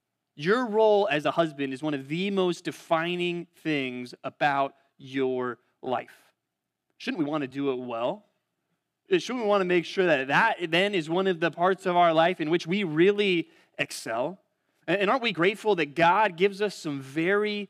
Your role as a husband is one of the most defining things about your life. Shouldn't we want to do it well? Shouldn't we want to make sure that that then is one of the parts of our life in which we really excel? And aren't we grateful that God gives us some very